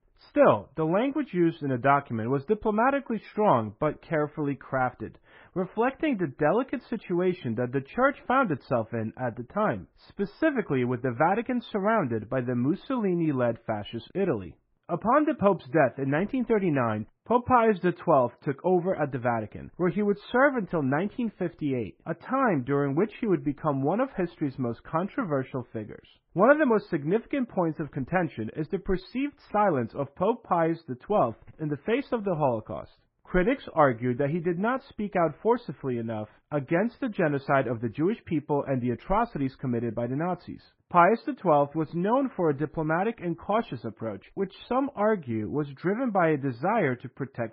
still the language used in the document was diplomatically strong but carefully crafted reflecting the delicate situation that the church found itself in at the time specifically with the vatican surrounded by the mussolini-led fascist italy Upon the Pope's death in 1939, Pope Pius XII took over at the Vatican, where he would serve until 1958, a time during which he would become one of history's most controversial figures. One of the most significant points of contention is the perceived silence of Pope Pius XII in the face of the Holocaust. Critics argued that he did not speak out forcefully enough against the genocide of the Jewish people and the atrocities committed by the Nazis. Pius XII was known for a diplomatic and cautious approach, which some argue was driven by a desire to